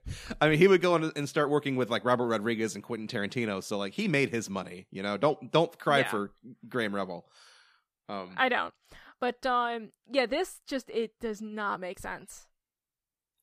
I mean, he would go and start working with like Robert Rodriguez and Quentin Tarantino, so like he made his money. You know, don't don't cry yeah. for Graham Rebel. Um, I don't. But um, yeah, this just it does not make sense.